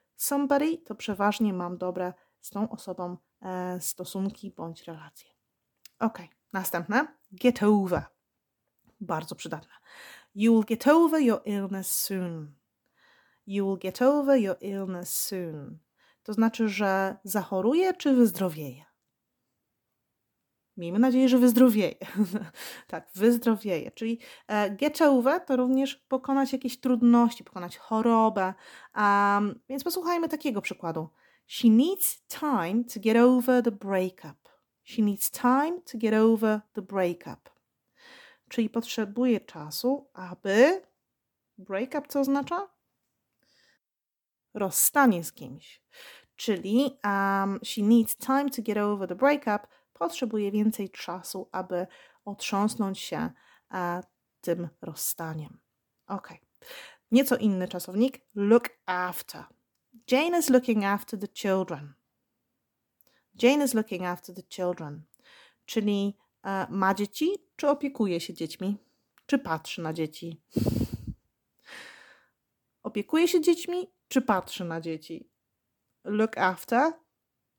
somebody, to przeważnie mam dobre z tą osobą stosunki bądź relacje. Ok, następne. Get over. Bardzo przydatne. You will get over your illness soon. You will get over your illness soon. To znaczy, że zachoruje czy wyzdrowieje. Miejmy nadzieję, że wyzdrowieje. tak, wyzdrowieje. Czyli uh, get over to również pokonać jakieś trudności, pokonać chorobę. Um, więc posłuchajmy takiego przykładu. She needs time to get over the breakup. She needs time to get over the breakup. Czyli potrzebuje czasu, aby. Breakup, co oznacza? Rozstanie z kimś. Czyli um, she needs time to get over the breakup. Potrzebuje więcej czasu, aby otrząsnąć się uh, tym rozstaniem. OK. Nieco inny czasownik. Look after. Jane is looking after the children. Jane is looking after the children. Czyli uh, ma dzieci, czy opiekuje się dziećmi, czy patrzy na dzieci. opiekuje się dziećmi, czy patrzy na dzieci. Look after.